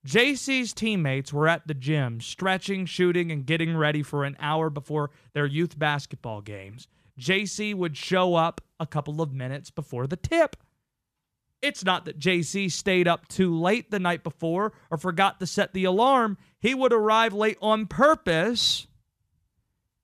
JC's teammates were at the gym, stretching, shooting, and getting ready for an hour before their youth basketball games, JC would show up a couple of minutes before the tip. It's not that JC stayed up too late the night before or forgot to set the alarm. He would arrive late on purpose